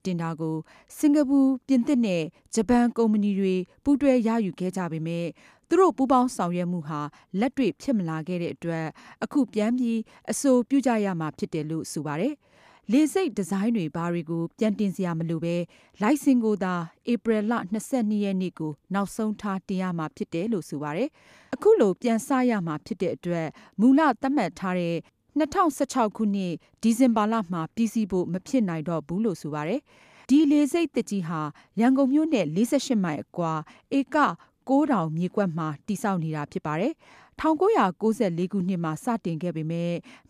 တင်တာကိုစင်ကာပူပြင်သစ်နဲ့ဂျပန်ကုမ္ပဏီတွေပူးတွဲရယူခဲ့ကြပါပေမဲ့သူတို့ပူပေါင်းဆောင်ရွက်မှုဟာလက်တွေ့ဖြစ်မလာခဲ့တဲ့အတွက်အခုပြန်ပြီးအစိုးပြကြရမှာဖြစ်တယ်လို့ဆိုပါရစေ။လေစိတ်ဒီဇိုင်းတွေဘာရီကိုပြန်တင်စရာမလိုပဲလိုင်စင်ကိုသာဧပြီလ22ရက်နေ့ကိုနောက်ဆုံးထားတင်ရမှာဖြစ်တယ်လို့ဆိုပါရစေ။အခုလိုပြန်ဆရာမှာဖြစ်တဲ့အတွက်မူလသတ်မှတ်ထားတဲ့2016ခုနှစ်ဒီဇင်ဘာလမှာပြစီဖို့မဖြစ်နိုင်တော့ဘူးလို့ဆိုပါရယ်။ဒီ၄ဆိတ်တတိဟာရန်ကုန်မြို့နယ်48မိုင်ကျော်အေက6000မီကွတ်မှာတည်ဆောက်နေတာဖြစ်ပါရယ်။1994ခုနှစ်မှာစတင်ခဲ့ပေမဲ့